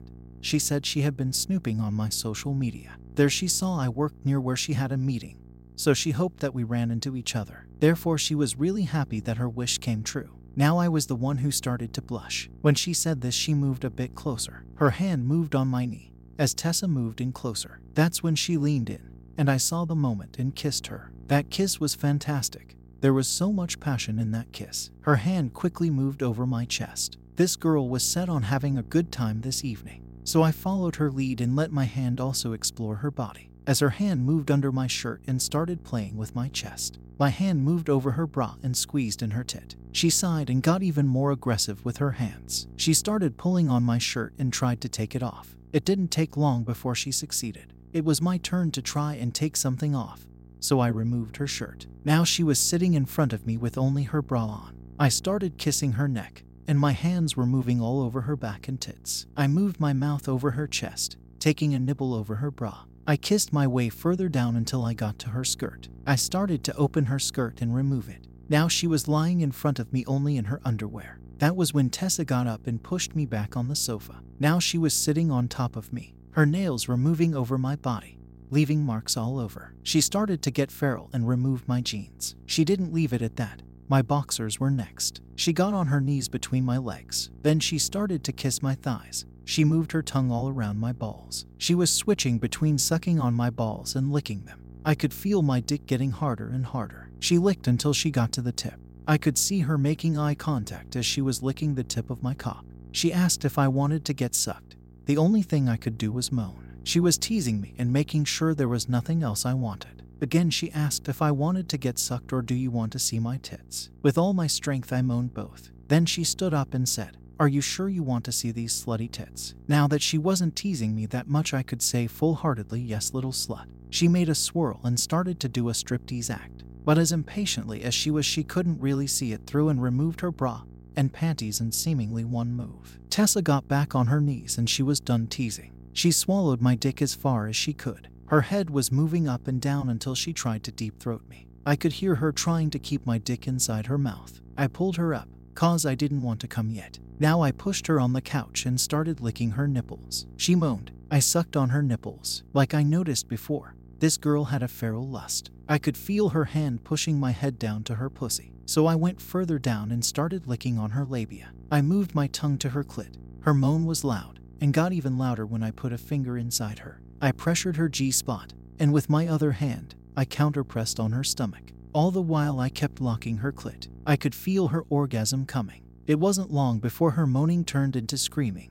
She said she had been snooping on my social media. There she saw I worked near where she had a meeting. So she hoped that we ran into each other. Therefore, she was really happy that her wish came true. Now I was the one who started to blush. When she said this, she moved a bit closer. Her hand moved on my knee. As Tessa moved in closer, that's when she leaned in. And I saw the moment and kissed her. That kiss was fantastic. There was so much passion in that kiss. Her hand quickly moved over my chest. This girl was set on having a good time this evening. So I followed her lead and let my hand also explore her body. As her hand moved under my shirt and started playing with my chest, my hand moved over her bra and squeezed in her tit. She sighed and got even more aggressive with her hands. She started pulling on my shirt and tried to take it off. It didn't take long before she succeeded. It was my turn to try and take something off. So I removed her shirt. Now she was sitting in front of me with only her bra on. I started kissing her neck. And my hands were moving all over her back and tits. I moved my mouth over her chest, taking a nibble over her bra. I kissed my way further down until I got to her skirt. I started to open her skirt and remove it. Now she was lying in front of me only in her underwear. That was when Tessa got up and pushed me back on the sofa. Now she was sitting on top of me. Her nails were moving over my body, leaving marks all over. She started to get feral and remove my jeans. She didn't leave it at that, my boxers were next. She got on her knees between my legs. Then she started to kiss my thighs. She moved her tongue all around my balls. She was switching between sucking on my balls and licking them. I could feel my dick getting harder and harder. She licked until she got to the tip. I could see her making eye contact as she was licking the tip of my cock. She asked if I wanted to get sucked. The only thing I could do was moan. She was teasing me and making sure there was nothing else I wanted. Again, she asked if I wanted to get sucked or do you want to see my tits? With all my strength, I moaned both. Then she stood up and said, Are you sure you want to see these slutty tits? Now that she wasn't teasing me that much, I could say full heartedly, Yes, little slut. She made a swirl and started to do a striptease act. But as impatiently as she was, she couldn't really see it through and removed her bra and panties in seemingly one move. Tessa got back on her knees and she was done teasing. She swallowed my dick as far as she could. Her head was moving up and down until she tried to deep throat me. I could hear her trying to keep my dick inside her mouth. I pulled her up, cause I didn't want to come yet. Now I pushed her on the couch and started licking her nipples. She moaned. I sucked on her nipples. Like I noticed before, this girl had a feral lust. I could feel her hand pushing my head down to her pussy. So I went further down and started licking on her labia. I moved my tongue to her clit. Her moan was loud, and got even louder when I put a finger inside her. I pressured her G spot, and with my other hand, I counter pressed on her stomach. All the while, I kept locking her clit. I could feel her orgasm coming. It wasn't long before her moaning turned into